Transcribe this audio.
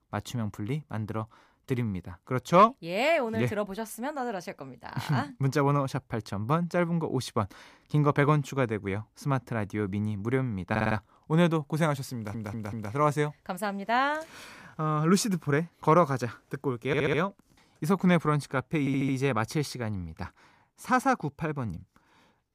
맞춤형 플리 만들어드립니다. 그렇죠? 예, 오늘 예. 들어보셨으면 다들 아실 겁니다. 문자 번호 샵 8000번, 짧은 거 50원, 긴거 100원 추가되고요. 스마트 라디오 미니 무료입니다. 오늘도 고생하셨습니다. 들어가세요. 감사합니다. 어, 루시드 폴레 걸어가자 듣고 올게요. 이석훈의 브런치 카페 이제 마칠 시간입니다. 4498번님.